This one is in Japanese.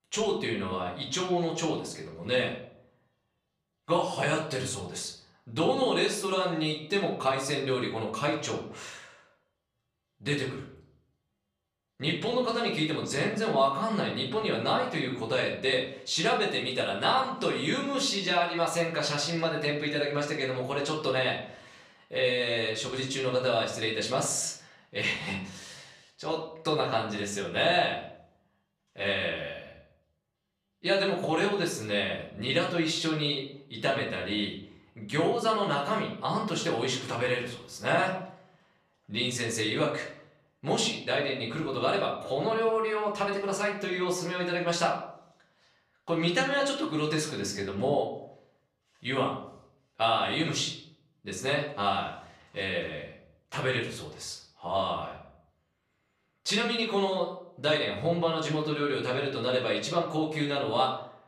蝶というのは胃腸の蝶ですけどもねが流行ってるそうです。どのレストランに行っても海鮮料理この海蝶出てくる。日本の方に聞いても全然分かんない日本にはないという答えで調べてみたらなんと湯虫じゃありませんか写真まで添付いただきましたけどもこれちょっとね。えー、食事中の方は失礼いたします、えー、ちょっとな感じですよね、えー、いやでもこれをですねニラと一緒に炒めたり餃子の中身あんとして美味しく食べれるそうですね林先生曰くもし大連に来ることがあればこの料理を食べてくださいというおすすめをいただきましたこれ見た目はちょっとグロテスクですけども湯あんああ湯虫ですね、はーいえー、食べれるそうですはいちなみにこの大連本場の地元料理を食べるとなれば一番高級なのは